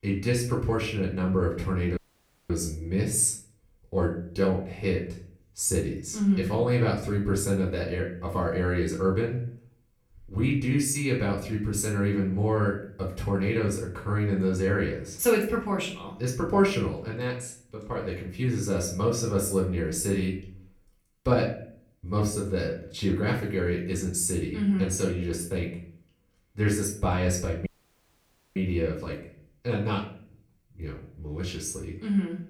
a disproportionate number of tornadoes miss or don't hit cities mm-hmm. if only about three percent of that er- of our area is urban we do see about three percent or even more of tornadoes occurring in those areas so it's proportional it's proportional and that's the part that confuses us most of us live near a city but most of the geographic area isn't city mm-hmm. and so you just think there's this bias by media of like and not you know maliciously